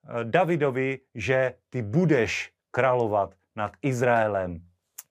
Davidovi, že ty budeš královat nad Izraelem.